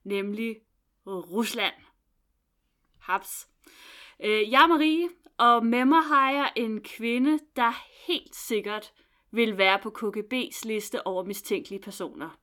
nemlig Rusland. Haps. Jeg er Marie, og med mig har jeg en kvinde, der helt sikkert vil være på KGB's liste over mistænkelige personer.